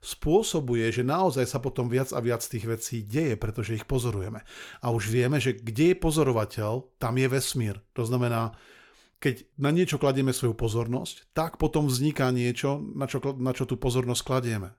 spôsobuje, že naozaj sa potom viac a viac tých vecí deje, pretože ich pozorujeme. A už vieme, že kde je pozorovateľ, tam je vesmír. To znamená, keď na niečo kladieme svoju pozornosť, tak potom vzniká niečo na čo na čo tú pozornosť kladieme.